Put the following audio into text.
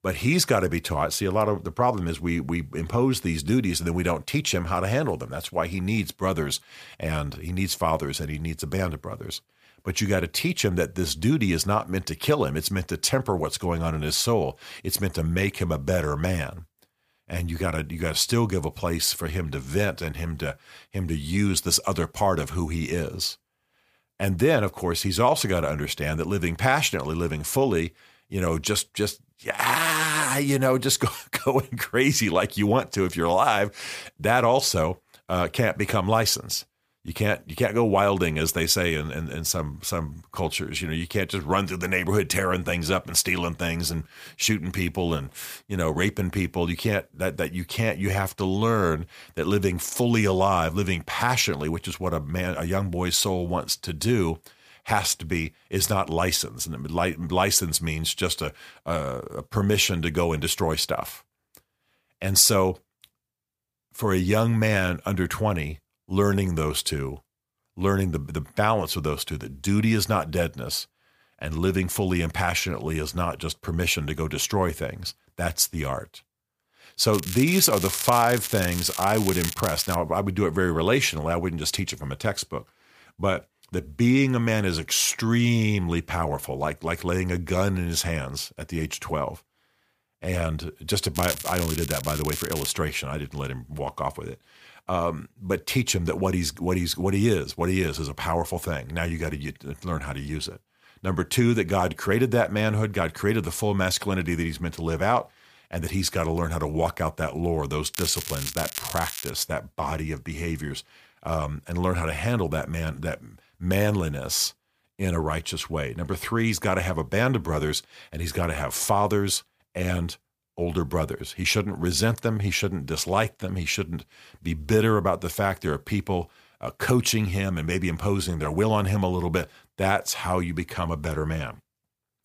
But he's got to be taught. See, a lot of the problem is we, we impose these duties and then we don't teach him how to handle them. That's why he needs brothers and he needs fathers and he needs a band of brothers. But you got to teach him that this duty is not meant to kill him, it's meant to temper what's going on in his soul, it's meant to make him a better man. And you gotta, you gotta still give a place for him to vent and him to, him to, use this other part of who he is, and then of course he's also got to understand that living passionately, living fully, you know, just just yeah, you know, just go, going crazy like you want to if you're alive, that also uh, can't become license. You can't you can't go wilding as they say in, in, in some some cultures you know you can't just run through the neighborhood tearing things up and stealing things and shooting people and you know raping people you can't that, that you can't you have to learn that living fully alive living passionately which is what a man a young boy's soul wants to do has to be is not license and license means just a, a permission to go and destroy stuff and so for a young man under twenty. Learning those two, learning the, the balance of those two, that duty is not deadness, and living fully and passionately is not just permission to go destroy things. That's the art. So, these are the five things I would impress. Now, I would do it very relationally, I wouldn't just teach it from a textbook, but that being a man is extremely powerful, like, like laying a gun in his hands at the age of 12. And just to buy, I only did that by the way, for illustration, I didn't let him walk off with it. Um, but teach him that what he's, what he's, what he is, what he is is a powerful thing. Now you got to learn how to use it. Number two, that God created that manhood. God created the full masculinity that he's meant to live out and that he's got to learn how to walk out that lore, those disciplines, that practice, that body of behaviors um, and learn how to handle that man, that manliness in a righteous way. Number three, he's got to have a band of brothers and he's got to have father's and older brothers. He shouldn't resent them. He shouldn't dislike them. He shouldn't be bitter about the fact there are people uh, coaching him and maybe imposing their will on him a little bit. That's how you become a better man.